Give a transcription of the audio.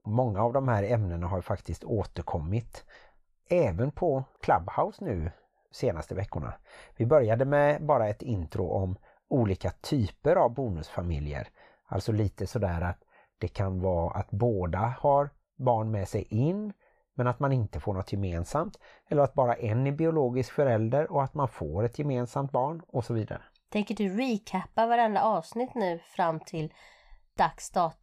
Många av de här ämnena har faktiskt återkommit. Även på Clubhouse nu senaste veckorna. Vi började med bara ett intro om olika typer av bonusfamiljer. Alltså lite sådär att det kan vara att båda har barn med sig in men att man inte får något gemensamt. Eller att bara en är biologisk förälder och att man får ett gemensamt barn och så vidare. Tänker du recappa varenda avsnitt nu fram till